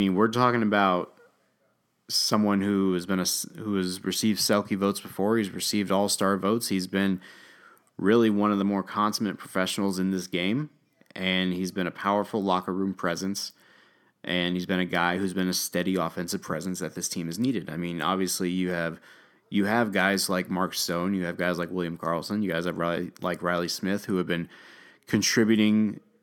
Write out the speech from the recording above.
we're talking about someone who has been a who has received selkie votes before he's received all star votes he's been really one of the more consummate professionals in this game and he's been a powerful locker room presence and he's been a guy who's been a steady offensive presence that this team has needed i mean obviously you have you have guys like mark stone you have guys like william carlson you guys have riley, like riley smith who have been contributing